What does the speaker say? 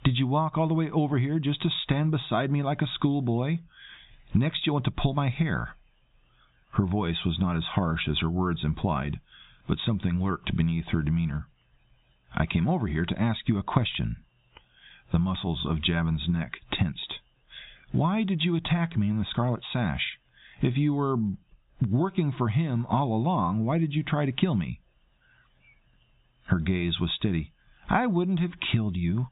you walk all the way over here just to stand beside me like a schoolboy? Next you want to pull my hair?' Her voice was not as harsh as her words implied, but something lurked beneath her demeanor i came over here to ask you a question the muscles of javins neck tensed why did you attack me in the scarlet sash if you were working for him all along why did you try to kill me her gaze was steady i wouldn't have killed you